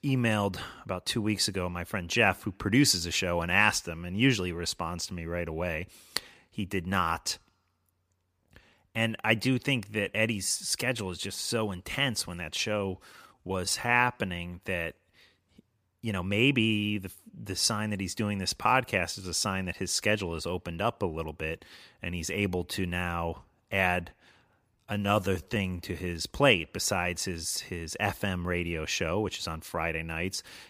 emailed about two weeks ago my friend Jeff, who produces a show, and asked him and usually responds to me right away. He did not. And I do think that Eddie's schedule is just so intense when that show was happening that, you know, maybe the the sign that he's doing this podcast is a sign that his schedule has opened up a little bit and he's able to now add another thing to his plate besides his, his FM radio show, which is on Friday nights,